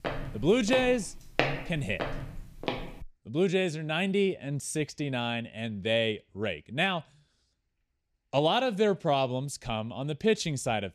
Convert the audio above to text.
The Blue Jays can hit. The Blue Jays are 90 and 69 and they rake. Now, a lot of their problems come on the pitching side of